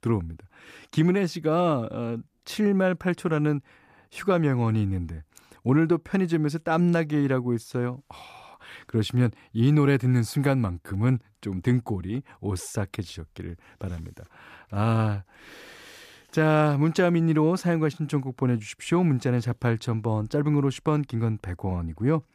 김은혜 씨가 7말 8초라는 휴가 명언이 있는데 오늘도 편의점에서 땀 나게 일하고 있어요. 어, 그러시면 이 노래 듣는 순간만큼은 좀 등골이 오싹해지셨기를 바랍니다. 아. 자, 문자 미니로 사용과 신청곡 보내주십시오. 문자는 48,000번, 짧은 거로 10번, 긴건 100원이고요.